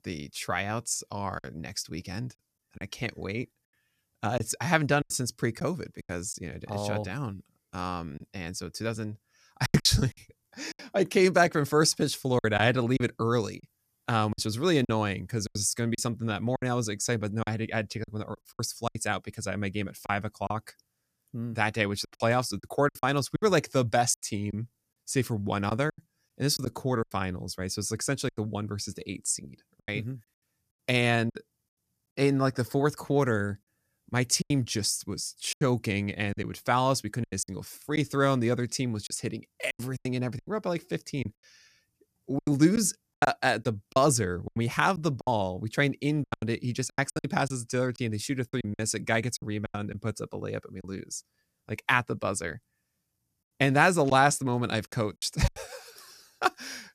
the tryouts are next weekend and I can't wait. Uh, it's I haven't done it since pre COVID because you know, it, oh. it shut down. Um, and so 2000, I actually, I came back from first pitch Florida. I had to leave it early, um, which was really annoying because there's going to be something that more and I was excited, but no, I had, to, I had to take like one of the first flights out because I had my game at five o'clock hmm. that day, which the playoffs with the quarterfinals, we were like the best team, say for one other, and this was the quarterfinals, right? So it's essentially like the one versus the eight seed, right? Mm-hmm. And in like the fourth quarter, my team just was choking and they would foul us. We couldn't hit a single free throw. And the other team was just hitting everything and everything. We're up by like 15. We lose uh, at the buzzer. When we have the ball, we try and inbound it. He just accidentally passes to the other team. They shoot a three, miss it. Guy gets a rebound and puts up a layup and we lose. Like at the buzzer. And that is the last moment I've coached.